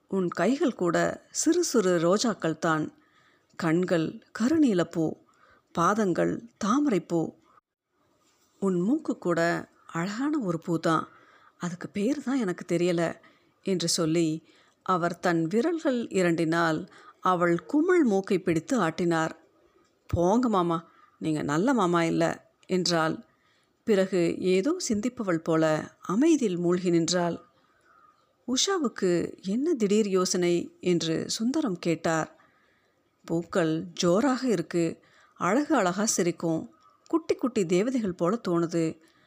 உன் கைகள் கூட சிறு சிறு ரோஜாக்கள் தான் கண்கள் கருநீலப்பூ பாதங்கள் தாமரைப்பூ உன் மூக்கு கூட அழகான ஒரு பூ தான் அதுக்கு பேர் தான் எனக்கு தெரியலை என்று சொல்லி அவர் தன் விரல்கள் இரண்டினால் அவள் குமிழ் மூக்கை பிடித்து ஆட்டினார் போங்க மாமா நீங்கள் நல்ல மாமா இல்லை என்றால் பிறகு ஏதோ சிந்திப்பவள் போல அமைதியில் மூழ்கி நின்றாள் உஷாவுக்கு என்ன திடீர் யோசனை என்று சுந்தரம் கேட்டார் பூக்கள் ஜோராக இருக்கு அழகு அழகாக சிரிக்கும் குட்டி குட்டி தேவதைகள் போல தோணுது